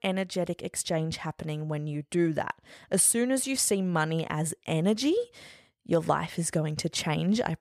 energetic exchange happening when you do that. As soon as you see money as energy, your life is going to change, I